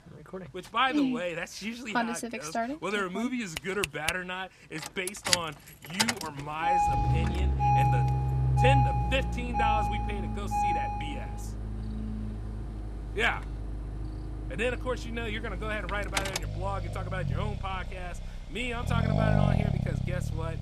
Which, by the way, that's usually how it goes. Whether a movie is good or bad or not is based on you or my opinion and the. $10 to $15 we pay to go see that BS. Yeah. And then, of course, you know, you're going to go ahead and write about it on your blog. You talk about it your own podcast. Me, I'm talking about it on here because guess what?